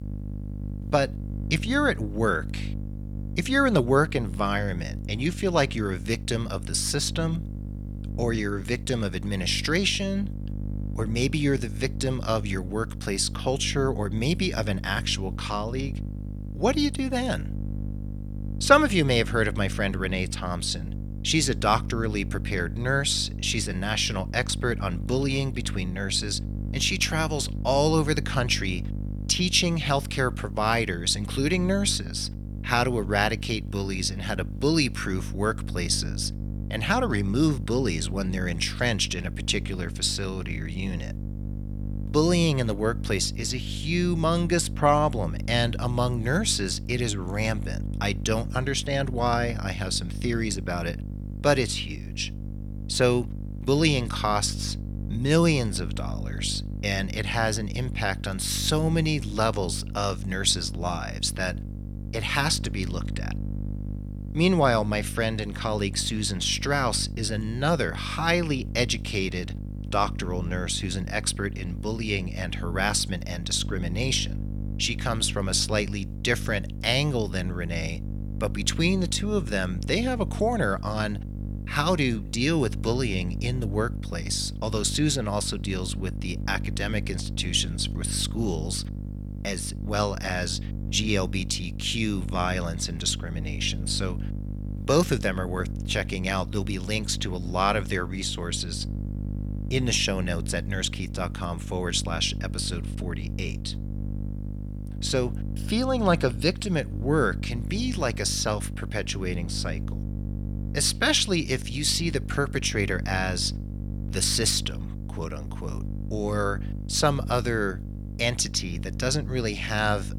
But if you're at work, if you're in the work environment and you feel like you're a victim of the system, or you're a victim of administration, or maybe you're the victim of your workplace culture, or maybe of an actual colleague, what do you do then? Some of you may have heard of my friend Renee Thompson. She's a doctorally prepared nurse. She's a national expert on bullying between nurses. And she travels all over the country teaching healthcare providers, including nurses, how to eradicate bullies and how to bullyproof workplaces and how to remove bullies when they're entrenched in a particular facility or unit. Bullying in the workplace is a humongous problem, and among nurses, it is rampant. I don't understand why. I have some theories about it, but it's huge. So, bullying costs millions of dollars, and it has an impact on so many levels of nurses' lives that it has to be looked at. Meanwhile, my friend and colleague Susan Strauss is another highly educated. Doctoral nurse who's an expert in bullying and harassment and discrimination. She comes from a slightly different angle than Renee, but between the two of them, they have a corner on how to deal with bullying in the workplace. Although Susan also deals with the academic institutions with schools, as well as GLBTQ violence and discrimination. So both of them are worth checking out. There'll be links to a lot of their resources. In the show notes at nursekeith.com forward slash episode 48. So, feeling like a victim at work can be like a self perpetuating cycle, especially if you see the perpetrator as the system, quote unquote, or some other entity that doesn't really have